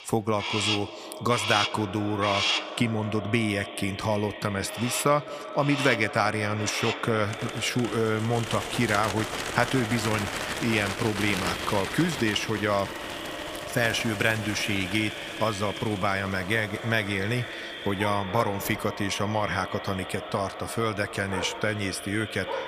foglalkozó gazdálkodóra kimondott bélyekként hallottam ezt vissza, amit vegetáriánusok mondtak ki rá, hogy hát ő bizony ilyen problémákkal küzd, és hogy a felső rendűségét azzal próbálja megélni, hogy a baronfikat és a marhákat, amiket tart a földeken, és tenyészti őket,